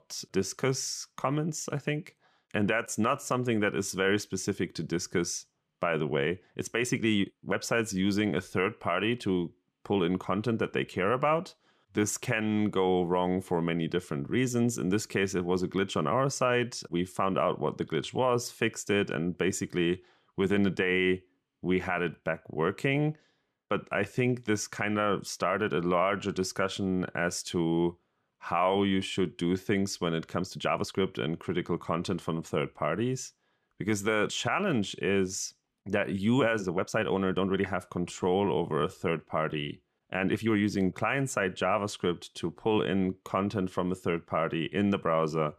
discuss comments, I think, and that's not something that is very specific to discuss, by the way. It's basically websites using a third party to pull in content that they care about this can go wrong for many different reasons in this case it was a glitch on our side we found out what the glitch was fixed it and basically within a day we had it back working but i think this kind of started a larger discussion as to how you should do things when it comes to javascript and critical content from third parties because the challenge is that you as a website owner don't really have control over a third party and if you're using client side JavaScript to pull in content from a third party in the browser,